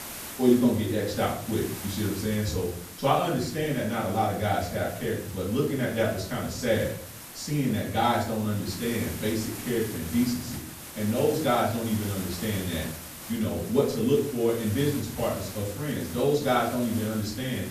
or you're gonna get exed out quick you see what i'm saying so so i understand that not a lot of guys have character but looking at that was kind of sad seeing that guys don't understand basic character and decency and those guys don't even understand that you know what to look for in business partners or friends those guys don't even understand